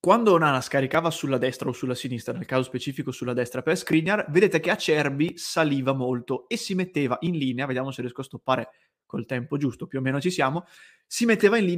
Quando Nana scaricava sulla destra o sulla sinistra, nel caso specifico sulla destra per screener, vedete che Acerbi saliva molto e si metteva in linea. Vediamo se riesco a stoppare col tempo giusto. Più o meno ci siamo: si metteva in